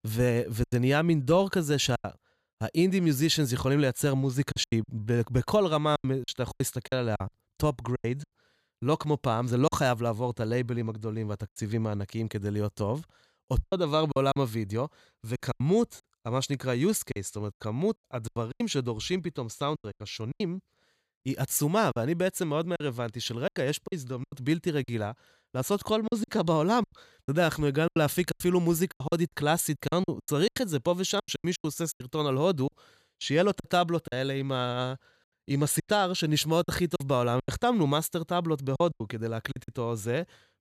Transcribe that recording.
וזה נהיה מין דור כזה שהאינדי מיוזישנס ה- יכולים לייצר מוזיקה שי ב- בכל רמה שאתה יכול להסתכל עליה, טופ גרייד, לא כמו פעם, זה לא חייב לעבור את הלייבלים הגדולים והתקציבים הענקיים כדי להיות טוב. אותו דבר בעולם הווידאו, וכמות, מה שנקרא use case, זאת אומרת, כמות הדברים שדורשים פתאום סאונדטרק השונים, היא עצומה, ואני בעצם מאוד מהר הבנתי שלרגע, יש פה הזדמנות בלתי רגילה לעשות כל מוזיקה בעולם. אתה יודע, אנחנו הגענו להפיק אפילו מוזיקה הודית קלאסית, קראנו, צריך את זה פה ושם, שמישהו עושה סרטון על הודו, שיהיה לו את הטאבלות האלה עם ה... עם הסיטאר שנשמעות הכי טוב בעולם, והחתמנו מאסטר טאבלות בהודו כדי להקליט איתו זה,